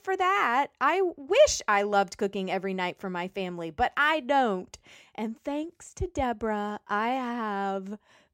for that i wish i loved cooking every night for my family but i don't and thanks to deborah i have